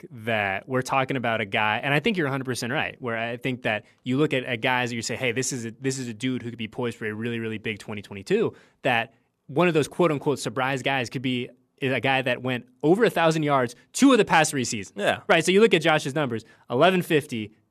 that we're talking about a guy, and I think you're 100% right, where I think that you look at, at guys and you say, hey, this is, a, this is a dude who could be poised for a really, really big 2022. That one of those quote unquote surprise guys could be a guy that went over a 1,000 yards two of the past three seasons. Yeah. Right. So you look at Josh's numbers 1150.